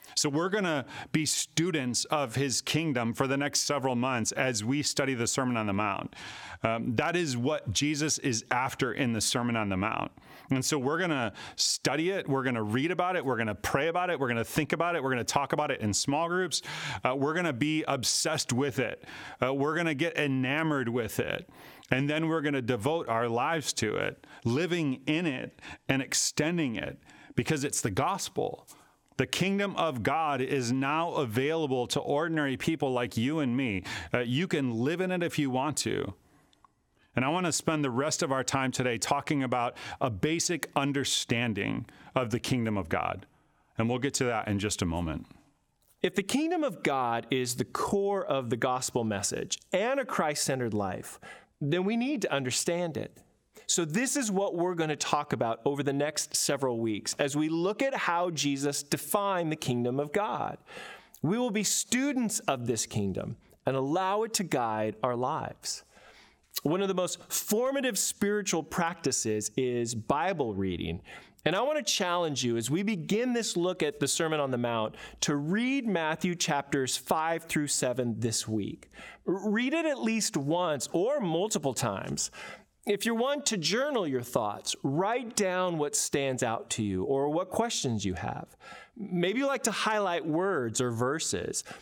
so we're going to be students of his kingdom for the next several months as we study the sermon on the mount um, that is what jesus is after in the sermon on the mount and so we're going to study it we're going to read about it we're going to pray about it we're going to think about it we're going to talk about it in small groups uh, we're going to be obsessed with it uh, we're going to get enamored with it and then we're going to devote our lives to it, living in it and extending it because it's the gospel. The kingdom of God is now available to ordinary people like you and me. Uh, you can live in it if you want to. And I want to spend the rest of our time today talking about a basic understanding of the kingdom of God. And we'll get to that in just a moment. If the kingdom of God is the core of the gospel message and a Christ centered life, then we need to understand it. So, this is what we're going to talk about over the next several weeks as we look at how Jesus defined the kingdom of God. We will be students of this kingdom and allow it to guide our lives. One of the most formative spiritual practices is Bible reading. And I want to challenge you as we begin this look at the Sermon on the Mount to read Matthew chapters 5 through 7 this week. Read it at least once or multiple times. If you want to journal your thoughts, write down what stands out to you or what questions you have. Maybe you like to highlight words or verses,